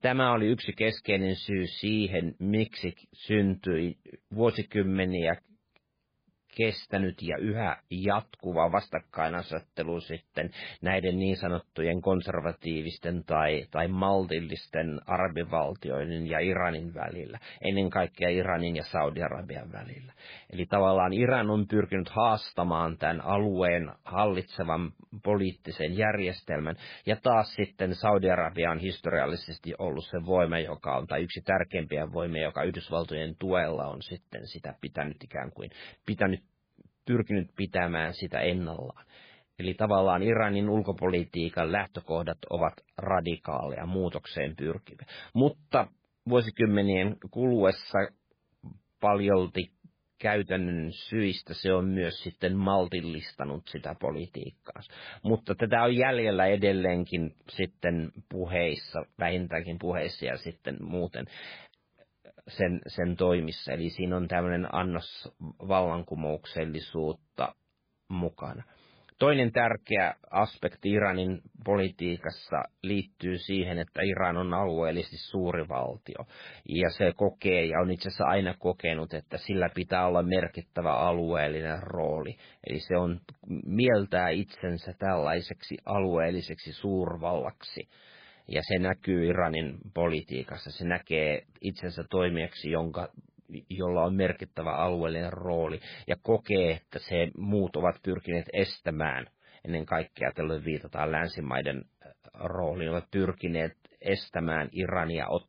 tämä oli yksi keskeinen syy siihen, miksi syntyi vuosikymmeniä kestänyt ja yhä jatkuva vastakkainasettelu sitten näiden niin sanottujen konservatiivisten tai, tai maltillisten Arabivaltioiden ja Iranin välillä, ennen kaikkea Iranin ja Saudi-Arabian välillä. Eli tavallaan Iran on pyrkinyt haastamaan tämän alueen hallitsevan poliittisen järjestelmän ja taas sitten Saudi-Arabia on historiallisesti ollut se voima, joka on tai yksi tärkeimpiä voimia, joka Yhdysvaltojen tuella on sitten sitä pitänyt ikään kuin, pitänyt pyrkinyt pitämään sitä ennallaan. Eli tavallaan Iranin ulkopolitiikan lähtökohdat ovat radikaaleja, muutokseen pyrkivät. Mutta vuosikymmenien kuluessa paljolti käytännön syistä se on myös sitten maltillistanut sitä politiikkaa. Mutta tätä on jäljellä edelleenkin sitten puheissa, vähintäänkin puheissa ja sitten muuten – sen, sen, toimissa. Eli siinä on tämmöinen annos vallankumouksellisuutta mukana. Toinen tärkeä aspekti Iranin politiikassa liittyy siihen, että Iran on alueellisesti suuri valtio ja se kokee ja on itse asiassa aina kokenut, että sillä pitää olla merkittävä alueellinen rooli. Eli se on mieltää itsensä tällaiseksi alueelliseksi suurvallaksi. Ja se näkyy Iranin politiikassa. Se näkee itsensä toimijaksi, jonka, jolla on merkittävä alueellinen rooli ja kokee, että se muut ovat pyrkineet estämään, ennen kaikkea tällöin viitataan länsimaiden rooliin, ovat pyrkineet estämään Irania